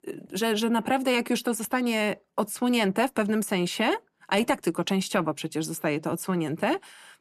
Że, że naprawdę jak już to zostanie odsłonięte w pewnym sensie, a i tak tylko częściowo przecież zostaje to odsłonięte,